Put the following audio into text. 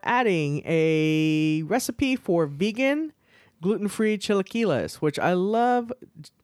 adding a recipe for vegan gluten-free chilaquilas which i love